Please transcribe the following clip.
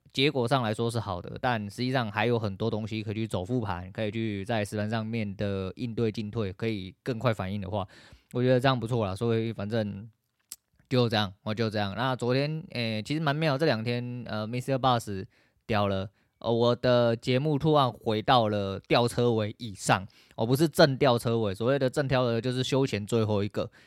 结果上来说是好的，但实际上还有很多东西可以去走复盘，可以去在实盘上面的应对进退，可以更快反应的话，我觉得这样不错了。所以反正就这样，我就这样。那昨天，诶、欸，其实蛮妙，这两天，呃，Mr. Boss 屌了。哦、我的节目突然回到了吊车尾以上，我、哦、不是正吊车尾，所谓的正跳车就是休闲最后一个